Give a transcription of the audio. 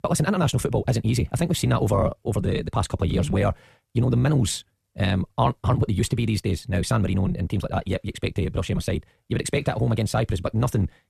but listen, international football isn't easy. I think we've seen that over over the, the past couple of years, mm. where you know the minnows um, aren't aren't what they used to be these days. Now San Marino and, and teams like that, yep, you expect to brush them aside. You would expect at home against Cyprus, but nothing.